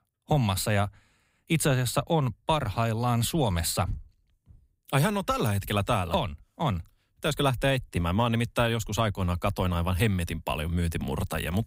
hommassa ja itse asiassa on parhaillaan Suomessa Aihan on tällä hetkellä täällä? On, on. Pitäisikö lähteä etsimään? Mä oon nimittäin joskus aikoinaan katoin aivan hemmetin paljon myytimurtajia,